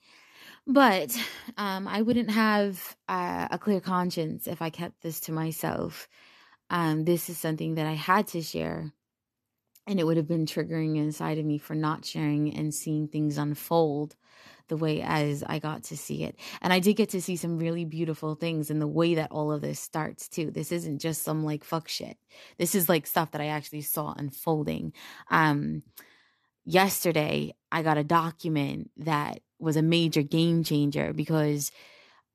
but um i wouldn't have uh, a clear conscience if i kept this to myself um this is something that i had to share and it would have been triggering inside of me for not sharing and seeing things unfold the way as I got to see it. And I did get to see some really beautiful things in the way that all of this starts, too. This isn't just some like fuck shit. This is like stuff that I actually saw unfolding. Um Yesterday, I got a document that was a major game changer because